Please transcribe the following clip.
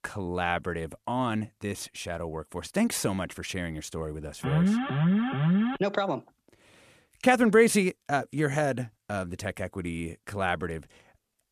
Collaborative on this shadow workforce. Thanks so much for sharing your story with us, Ferris. No problem. Catherine Bracy, uh, your head of the Tech Equity Collaborative.